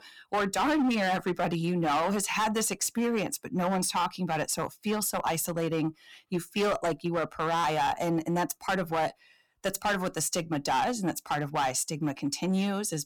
or darn near everybody you know has had this experience but no one's talking about it so it feels so isolating you feel it like you are a pariah and and that's part of what that's part of what the stigma does and that's part of why stigma continues is